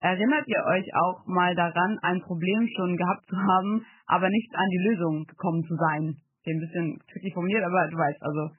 erinnert ihr euch auch mal daran, ein Problem schon gehabt zu haben, aber nicht an die Lösung gekommen zu sein? Okay, ein bisschen tricky formuliert, aber du weißt, also,